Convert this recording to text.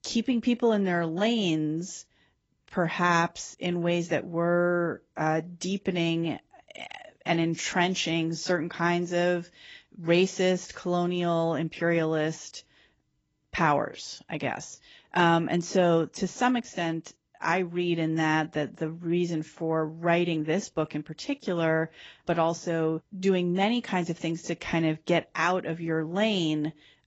keeping people in their lanes, perhaps in ways that were uh, deepening and entrenching certain kinds of racist, colonial, imperialist. Powers, I guess. Um, and so, to some extent, I read in that that the reason for writing this book in particular, but also doing many kinds of things to kind of get out of your lane,